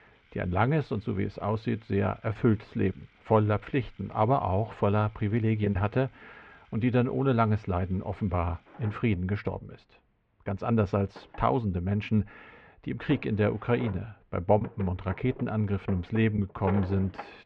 die ein langes und, so wie es aussieht, sehr erfülltes Leben, voller Pflichten, aber auch voller Privilegien hatte und die dann ohne langes Leiden offenbar in Frieden gestorben ist ganz anders als tausende Menschen, die im Krieg in der Ukraine bei Bomben- und Raketenangriffen ums Leben gekommen sind,